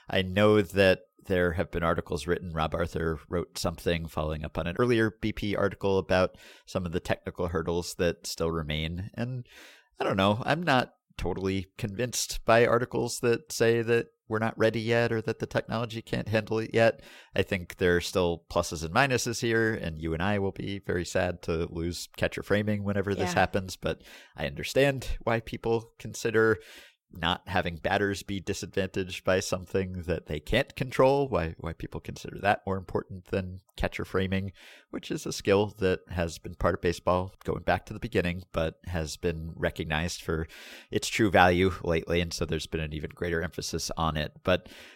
I know that. There have been articles written. Rob Arthur wrote something following up on an earlier BP article about some of the technical hurdles that still remain. And I don't know. I'm not totally convinced by articles that say that we're not ready yet or that the technology can't handle it yet. I think there are still pluses and minuses here. And you and I will be very sad to lose catcher framing whenever yeah. this happens. But I understand why people consider. Not having batters be disadvantaged by something that they can't control, why why people consider that more important than catcher framing, which is a skill that has been part of baseball going back to the beginning, but has been recognized for its true value lately, and so there's been an even greater emphasis on it. but